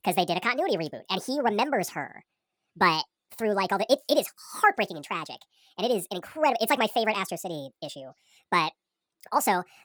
cuz they did a continuity reboot and he remembers her but through like all the it it is heartbreaking and tragic and it is an incredible it's like my favorite Astro City issue but also